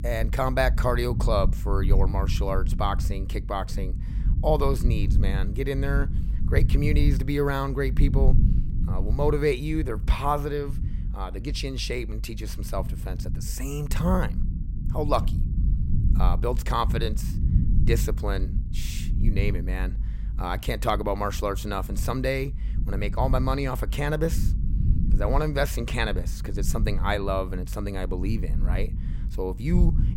and Combat Cardio Club for your martial arts, boxing, kickboxing, all those needs, man. Get in there. Great communities to be around, great people. Uh, will motivate you. They're positive. Uh, they'll get you in shape and teach you some self defense at the same time. How lucky. Uh, builds confidence, discipline, you name it, man. Uh, I can't talk about martial arts enough. And someday, when I make all my money off of cannabis, because I want to invest in cannabis, because it's something I love and it's something I believe in, right? So if you